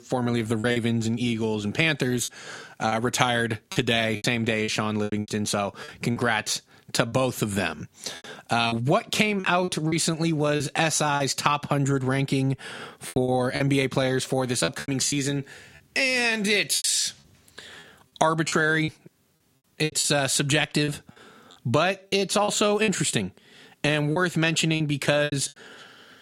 formerly of the Ravens and Eagles and Panthers, uh, retired today, same day as Sean Livingston. So, congrats to both of them. Uh, what came out recently was SI's top 100 ranking for NBA players for this upcoming season. And it's arbitrary, it's uh, subjective, but it's also interesting and worth mentioning because